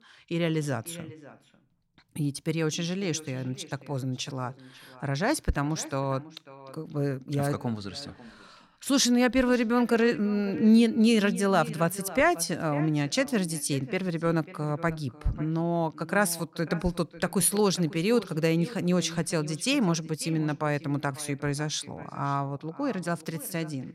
и реализацию. И теперь я очень жалею, что я так поздно начала рожать, потому что... Как бы, я... А в каком возрасте? Слушай, ну я первого ребенка не, не родила в 25, у меня четверо детей, первый ребенок погиб. Но как раз вот это был тот такой сложный период, когда я не, не очень хотела детей, может быть, именно поэтому так все и произошло. А вот Луку я родила в 31.